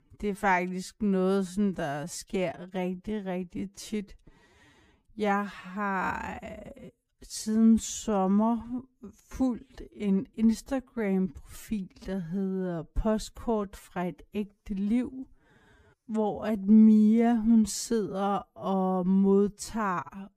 Det er faktisk noget, der sker rigtig, rigtig tit. Jeg har siden sommer fulgt en Instagram-profil, der hedder Postkort fra et ægte liv, hvor at Mia hun sidder og modtager